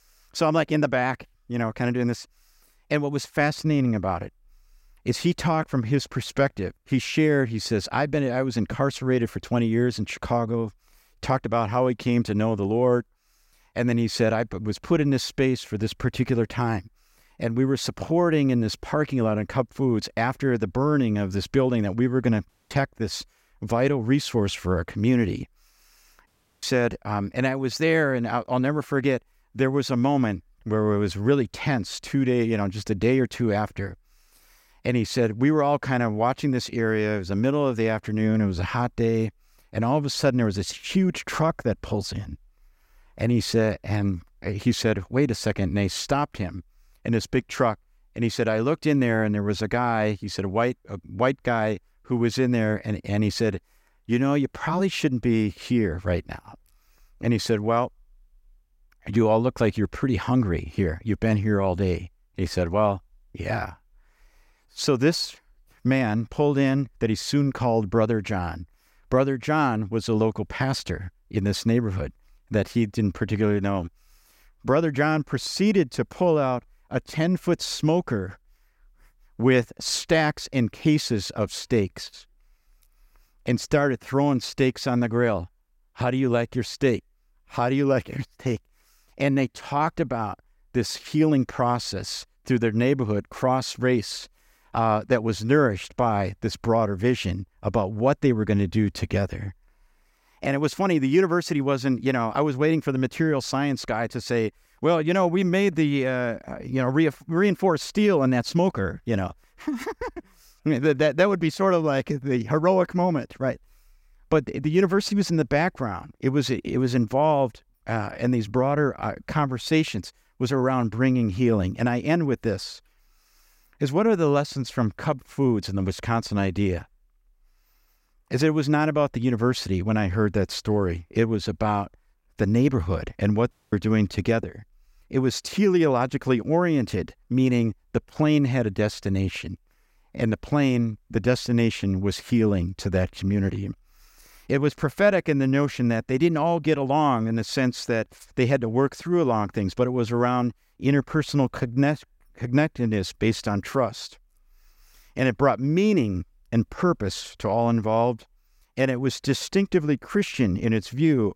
so i'm like in the back you know kind of doing this and what was fascinating about it is he talked from his perspective he shared he says i've been i was incarcerated for 20 years in chicago talked about how he came to know the lord and then he said i was put in this space for this particular time and we were supporting in this parking lot on cup foods after the burning of this building that we were going to protect this vital resource for our community said um, and i was there and I'll, I'll never forget there was a moment where it was really tense two day, you know just a day or two after and he said we were all kind of watching this area it was the middle of the afternoon it was a hot day and all of a sudden there was this huge truck that pulls in and he said and he said wait a second And they stopped him in this big truck and he said i looked in there and there was a guy he said a white a white guy who was in there and and he said you know, you probably shouldn't be here right now. And he said, Well, you all look like you're pretty hungry here. You've been here all day. He said, Well, yeah. So this man pulled in that he soon called Brother John. Brother John was a local pastor in this neighborhood that he didn't particularly know. Brother John proceeded to pull out a 10 foot smoker with stacks and cases of steaks. And started throwing steaks on the grill. How do you like your steak? How do you like your steak? And they talked about this healing process through their neighborhood cross race uh, that was nourished by this broader vision about what they were going to do together. And it was funny, the university wasn't, you know, I was waiting for the material science guy to say, well, you know, we made the, uh, you know, re- reinforced steel in that smoker, you know. I mean, that, that that would be sort of like the heroic moment, right? But the, the university was in the background. It was it was involved uh, in these broader uh, conversations. Was around bringing healing. And I end with this: Is what are the lessons from Cub Foods and the Wisconsin idea? Is it was not about the university when I heard that story. It was about the neighborhood and what were doing together. It was teleologically oriented, meaning the plane had a destination. And the plane, the destination was healing to that community. It was prophetic in the notion that they didn't all get along in the sense that they had to work through along things, but it was around interpersonal connect- connectedness based on trust. And it brought meaning and purpose to all involved. And it was distinctively Christian in its view